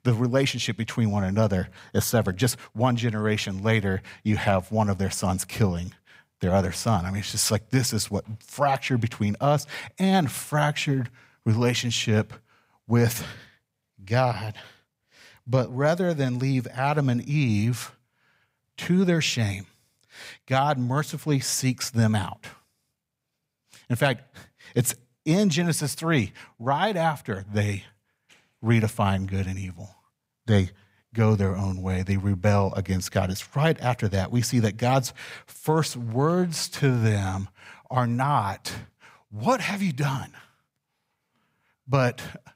the relationship between one another is severed. Just one generation later, you have one of their sons killing their other son. I mean, it's just like this is what fractured between us and fractured relationship with God. But rather than leave Adam and Eve. To their shame, God mercifully seeks them out. In fact, it's in Genesis 3, right after they redefine good and evil, they go their own way, they rebel against God. It's right after that we see that God's first words to them are not, What have you done? but,